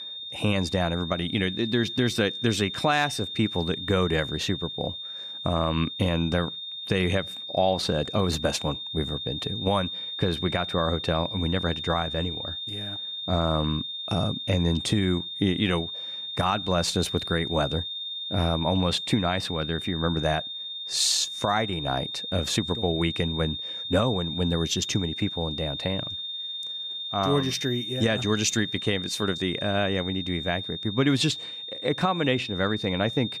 Hands down, everybody. You know, there's there's a there's a class of people that go to every Super Bowl, um, and they they have all said, "Oh, it was the best one we've ever been to." One because we got to our hotel and we never had to drive anywhere. Yeah. Um, um, and then two, you know, God blessed us with great weather, um, almost too nice weather. If you remember that Friday night of Super sure. Bowl weekend when no, when when there was just too many people in downtown. Georgia um, Street, yeah, yeah. Georgia Street became sort of the uh, yeah. We need to evacuate people, but it was just a combination of everything. And I think,